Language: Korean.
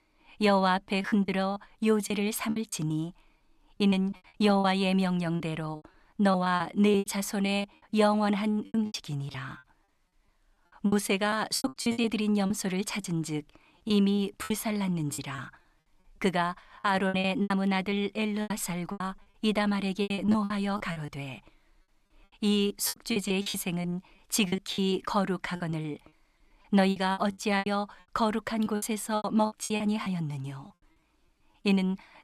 여와 호 앞에 흔들어 요제를 삼을 지니, 이는 여와의 호 명령대로 너와 네 자손의 영원한 음식이니라. 모세가 속죄제 들인 염소를 찾은 즉 이미 불살랐는지라 그가 아론의 남은 아들 엘르아살과 이다말에게 노하여 가로되이 속죄제의 희생은 지극히 거룩하거늘, 너희가 어찌하여 거룩한 곳에서 먹지 아니하였느뇨 이는